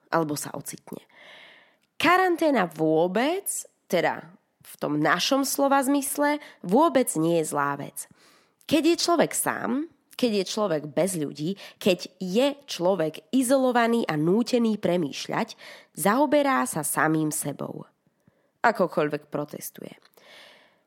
alebo sa ocitne. Karanténa vôbec, teda v tom našom slova zmysle, vôbec nie je zlá vec. Keď je človek sám keď je človek bez ľudí, keď je človek izolovaný a nútený premýšľať, zaoberá sa samým sebou. Akokoľvek protestuje.